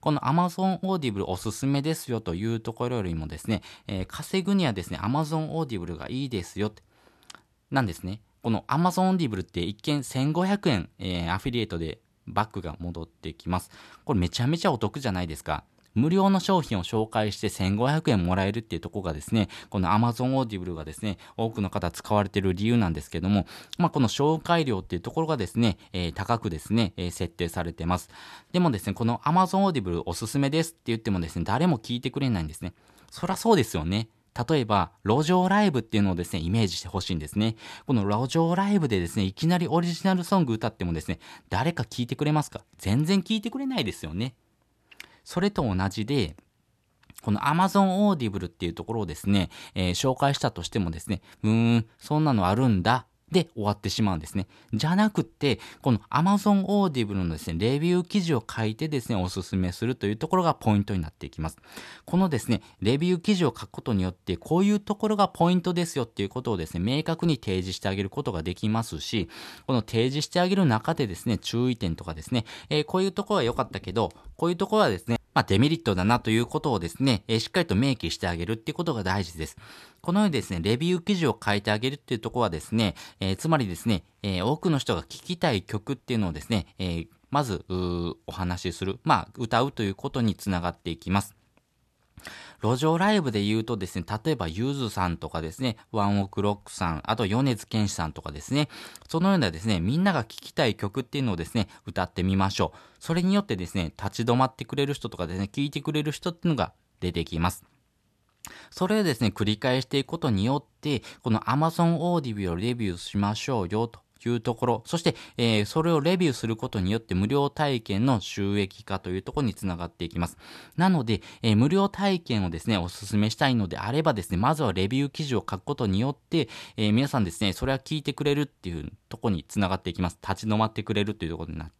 この Amazon Audible おすすめですよというところよりもですね、えー、稼ぐにはですね Amazon Audible がいいですよってなんですねこの Amazon Audible って一見1500円、えー、アフィリエイトでバックが戻ってきます。これめちゃめちゃお得じゃないですか。無料の商品を紹介して1500円もらえるっていうところがですね、この Amazon Audible がですね、多くの方使われてる理由なんですけども、まあ、この紹介料っていうところがですね、えー、高くですね、えー、設定されてます。でもですね、この Amazon Audible おすすめですって言ってもですね、誰も聞いてくれないんですね。そりゃそうですよね。例えば、路上ライブっていうのをですね、イメージしてほしいんですね。この路上ライブでですね、いきなりオリジナルソング歌ってもですね、誰か聴いてくれますか全然聴いてくれないですよね。それと同じで、この Amazon Audible っていうところをですね、えー、紹介したとしてもですね、うーん、そんなのあるんだ。で、終わってしまうんですね。じゃなくて、この Amazon Audible のですね、レビュー記事を書いてですね、お勧すすめするというところがポイントになっていきます。このですね、レビュー記事を書くことによって、こういうところがポイントですよっていうことをですね、明確に提示してあげることができますし、この提示してあげる中でですね、注意点とかですね、えー、こういうところは良かったけど、こういうところはですね、まあ、デメリットだなということをですね、えー、しっかりと明記してあげるっていうことが大事です。このようにですね、レビュー記事を書いてあげるっていうところはですね、えー、つまりですね、えー、多くの人が聴きたい曲っていうのをですね、えー、まずお話しする、まあ、歌うということにつながっていきます。路上ライブで言うとですね、例えばユーズさんとかですね、ワンオクロックさん、あとヨネズケンシさんとかですね、そのようなですね、みんなが聴きたい曲っていうのをですね、歌ってみましょう。それによってですね、立ち止まってくれる人とかですね、聴いてくれる人っていうのが出てきます。それをですね、繰り返していくことによって、この Amazon オーディビュをレビューしましょうよ、と。いうところ、そして、えー、それをレビューすることによって無料体験の収益化というところに繋がっていきます。なので、えー、無料体験をですねお勧めしたいのであればですね、まずはレビュー記事を書くことによって、えー、皆さんですねそれは聞いてくれるっていうところに繋がっていきます。立ち止まってくれるっていうところにな